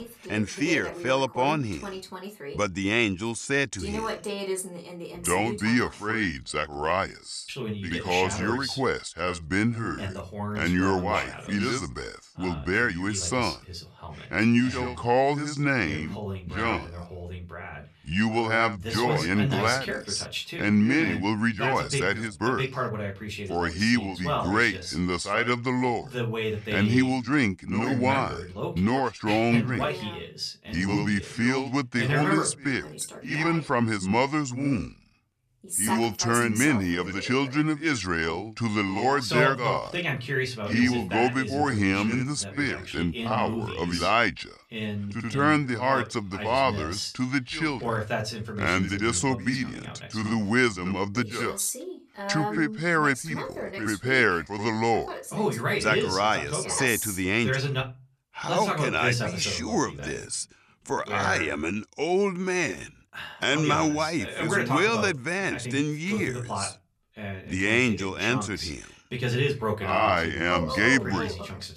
and fear fell upon him. But the angel said to him, Don't be afraid, Zacharias, because your request has been heard, and your wife, Elizabeth, will bear you a son. And you shall call his name John. You will have joy and gladness, and many will rejoice at his birth. For he will be great in the sight of the Lord, and he will drink no wine nor strong drink. He will be filled with the Holy Spirit, even from his mother's womb. He will turn many of the children of Israel to the Lord their God. He will go before him in the spirit and power of Elijah, to turn the hearts of the fathers to the children, and the disobedient to the wisdom of the just, to prepare a people prepared for the Lord. Zacharias said to the angel, How can I be sure of this, for I am an old man, and my wife is well advanced in years? The angel answered him, I am Gabriel,